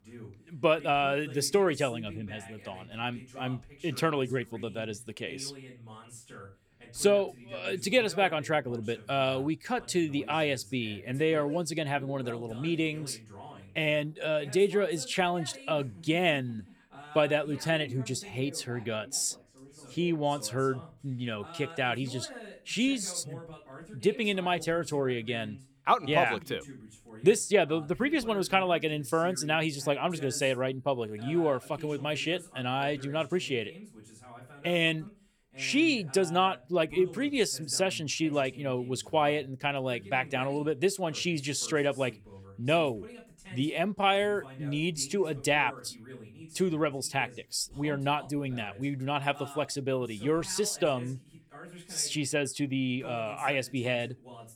But uh, the storytelling of him has lived on, and I'm, I'm internally grateful that that is the case. So uh, to get us back on track a little bit, uh, we cut to the ISB, and they are once again having one of their little meetings, and uh, Daedra is challenged again by that Lieutenant who just hates her guts. He wants her, you know, kicked out. He's just, she's dipping into my territory again. Out in yeah. public too. This, yeah, the, the previous one was kind of like an inference and now he's just like, I'm just going to say it right in public. Like you are fucking with my shit and I do not appreciate it. And she does not, like in previous sessions, she like, you know, was quiet and kind of like back down a little bit. This one, she's just straight up like, no, the Empire needs to adapt. To the rebels' tactics, we are not doing that. We do not have the flexibility. Your system, she says to the uh, ISB head,